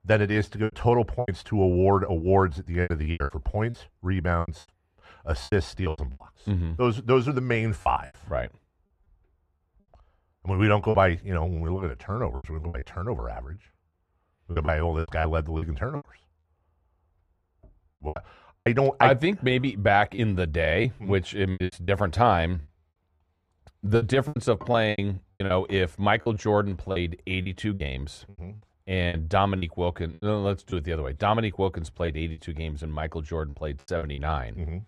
Than it is to go total points to award awards at the end of the year for points, rebounds, assists, steals, and blocks. Mm-hmm. Those those are the main five, right? I mean, we don't go by you know when we look at turnovers, we don't go by turnover average. We go by oh, this guy led the league in turnovers. What I don't, I... I think maybe back in the day, which I mean, it's a different time. The difference of playing, you know, if Michael Jordan played eighty-two games. Mm-hmm. And Dominique Wilkins, let's do it the other way. Dominique Wilkins played 82 games and Michael Jordan played 79.